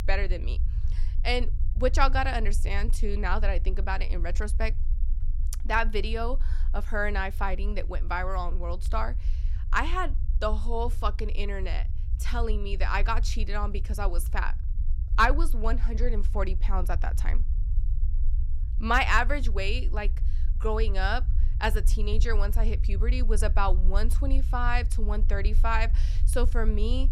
better than me and which y'all gotta understand too now that i think about it in retrospect that video of her and i fighting that went viral on world star i had the whole fucking internet telling me that i got cheated on because i was fat i was 140 pounds at that time my average weight, like growing up as a teenager, once I hit puberty, was about 125 to 135. So for me,